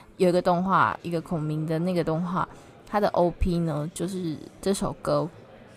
有一个动画，一个孔明的那个动画，它的 O P 呢就是这首歌